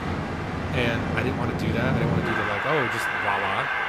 And I didn't want to do that. I didn't want to do the, like, oh, just voila.